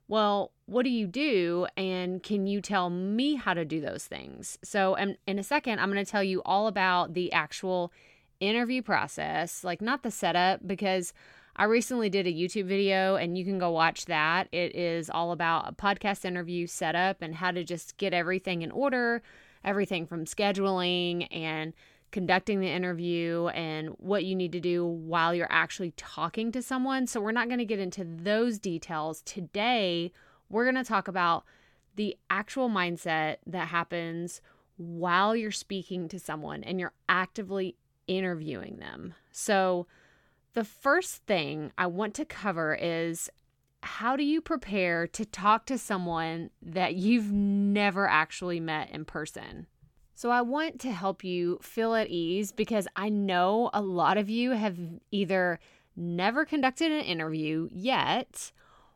"Well, what do you do? And can you tell me how to do those things?" So, and in a second, I'm going to tell you all about the actual interview process, like not the setup, because. I recently did a YouTube video and you can go watch that. It is all about a podcast interview setup and how to just get everything in order, everything from scheduling and conducting the interview and what you need to do while you're actually talking to someone. So, we're not going to get into those details. Today, we're going to talk about the actual mindset that happens while you're speaking to someone and you're actively interviewing them. So, the first thing I want to cover is how do you prepare to talk to someone that you've never actually met in person? So, I want to help you feel at ease because I know a lot of you have either never conducted an interview yet